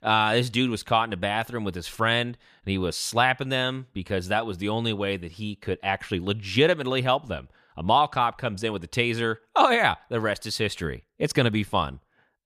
uh, this dude was caught in a bathroom with his friend, and he was slapping them because that was the only way that he could actually legitimately help them. A mall cop comes in with a taser. Oh yeah, the rest is history. It's gonna be fun.